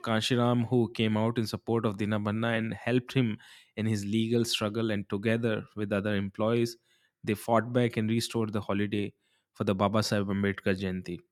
Kanshiram who came out in support of Dinabanna and helped him in his legal struggle and together with other employees, they fought back and restored the holiday for the Babasaheb Ambedkar Jayanti.